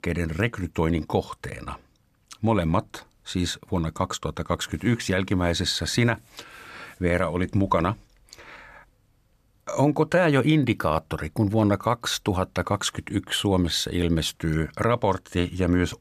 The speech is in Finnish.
rekrytoinnin kohteena. Molemmat, siis vuonna 2021 jälkimmäisessä sinä, Veera, olit mukana Onko tämä jo indikaattori, kun vuonna 2021 Suomessa ilmestyy raportti ja myös